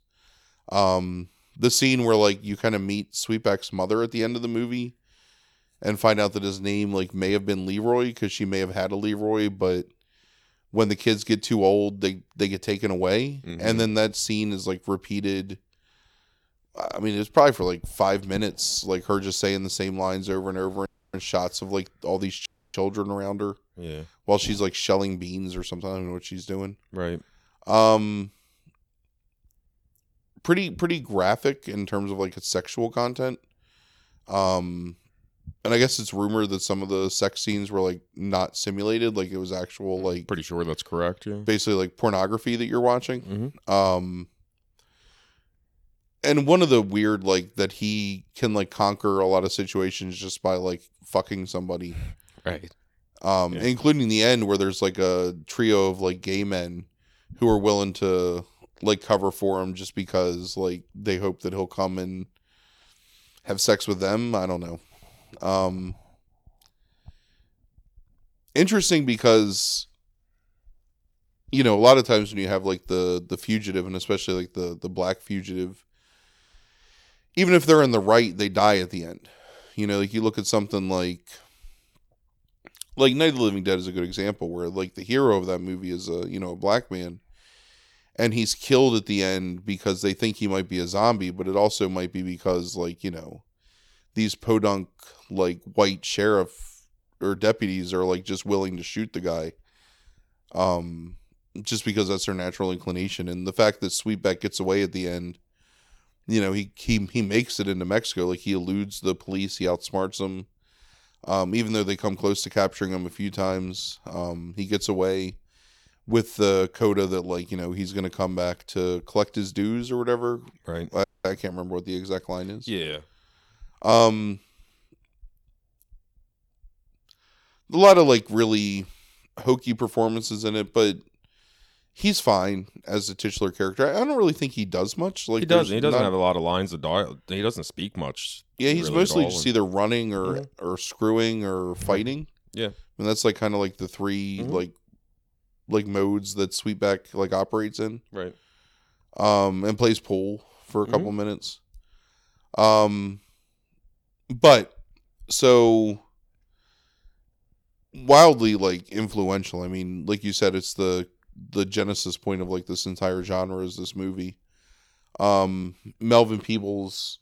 Um The scene where like you kind of meet Sweetback's mother at the end of the movie and find out that his name like may have been leroy because she may have had a leroy but when the kids get too old they they get taken away mm-hmm. and then that scene is like repeated i mean it's probably for like five minutes like her just saying the same lines over and over and shots of like all these children around her yeah while she's like shelling beans or something i don't know what she's doing right um pretty pretty graphic in terms of like a sexual content um and i guess it's rumored that some of the sex scenes were like not simulated like it was actual like pretty sure that's correct yeah basically like pornography that you're watching mm-hmm. um and one of the weird like that he can like conquer a lot of situations just by like fucking somebody right um yeah. including the end where there's like a trio of like gay men who are willing to like cover for him just because like they hope that he'll come and have sex with them i don't know um interesting because you know a lot of times when you have like the the fugitive and especially like the the black fugitive even if they're in the right they die at the end. You know like you look at something like like Night of the Living Dead is a good example where like the hero of that movie is a you know a black man and he's killed at the end because they think he might be a zombie but it also might be because like you know these podunk like white sheriff or deputies are like just willing to shoot the guy, um just because that's their natural inclination. And the fact that Sweetback gets away at the end, you know, he he he makes it into Mexico. Like he eludes the police, he outsmarts them. um Even though they come close to capturing him a few times, um he gets away with the coda that like you know he's gonna come back to collect his dues or whatever. Right. I can't remember what the exact line is. Yeah. Um, a lot of like really hokey performances in it, but he's fine as a titular character. I, I don't really think he does much. Like he doesn't. He doesn't not, have a lot of lines to dial. He doesn't speak much. Yeah, he's really mostly just and, either running or, yeah. or screwing or fighting. Yeah, I and mean, that's like kind of like the three mm-hmm. like like modes that Sweetback like operates in. Right. Um and plays pool for a mm-hmm. couple of minutes. Um but so wildly like influential i mean like you said it's the the genesis point of like this entire genre is this movie um melvin peebles